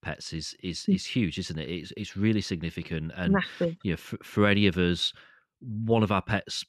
pets is is mm-hmm. is huge, isn't it? It's it's really significant and yeah, you know, for, for any of us. One of our pets